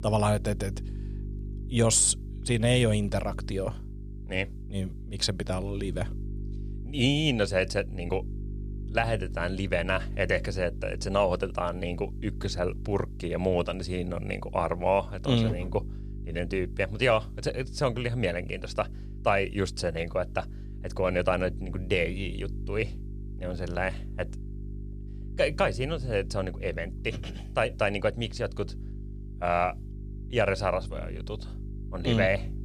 Tavallaan, että et, et, jos siinä ei ole interaktio niin. Niin, miksi se pitää olla live? Niin, no se, että se niinku lähetetään livenä, et ehkä se, että, että se nauhoitetaan niinku purkki ja muuta, niin siinä on niinku arvoa, että on mm. se niinku niiden tyyppiä. mutta joo, että se, että se on kyllä ihan mielenkiintoista. Tai just se niin kuin, että, että kun on jotain noita niinku DJ-juttui, niin on sellainen, että, kai siinä on se, että se on niinku eventti. tai tai niinku, että miksi jotkut Jari Sarasvojan jutut on live,